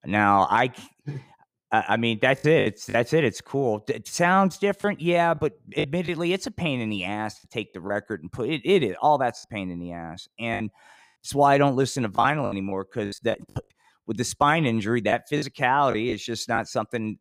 now i i mean that's it it's that's it it's cool it sounds different yeah but admittedly it's a pain in the ass to take the record and put it it, it all that's a pain in the ass and that's why i don't listen to vinyl anymore because that with the spine injury that physicality is just not something